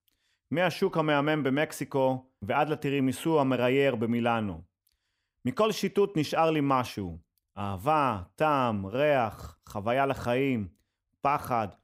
מהשוק המהמם במקסיקו ועד לטירימיסו המרייר במילאנו. מכל שיטוט נשאר לי משהו. אהבה, טעם, ריח, חוויה לחיים, פחד,